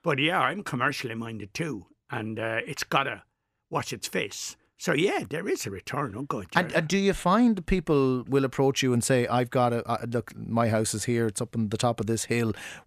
But yeah, I'm commercially minded too, and uh, it's got to watch its face. So, yeah, there is a return. Oh, good. And, and do you find people will approach you and say, I've got a, a look, my house is here, it's up on the top of this hill,